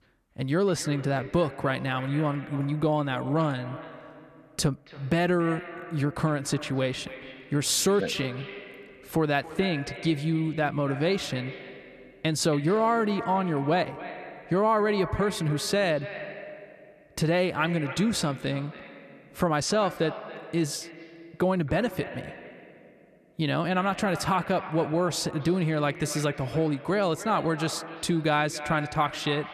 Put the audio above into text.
and you're listening to that book right now when you, on, when you go on that run to better your current situation, you're searching for that thing to give you that motivation. And so you're already on your way. You're already a person who said today, I'm going to do something for myself that is going to benefit me you know and i'm not trying to talk up what we're doing here like this is like the holy grail it's not we're just two guys trying to talk shit